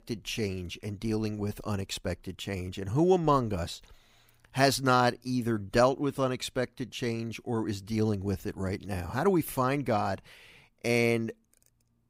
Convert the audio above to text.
change and dealing with unexpected change. And who among us has not either dealt with unexpected change or is dealing with it right now? How do we find God and